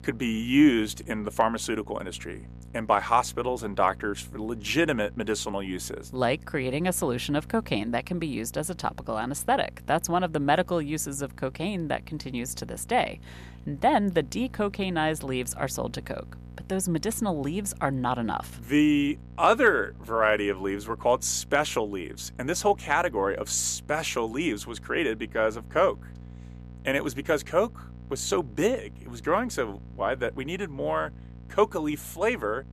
Could be used in the pharmaceutical industry and by hospitals and doctors for legitimate medicinal uses, like creating a solution of cocaine that can be used as a topical anesthetic. That's one of the medical uses of cocaine that continues to this day. And then the decocainized leaves are sold to Coke, but those medicinal leaves are not enough. The other variety of leaves were called special leaves. And this whole category of special leaves was created because of Coke. And it was because Coke. Was so big, it was growing so wide that we needed more coca leaf flavor